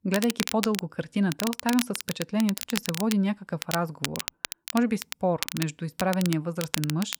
Гледайки по-дълго картината, оставям с впечатлението, че се води някакъв разговор. Може би спор между изправения възрастен мъж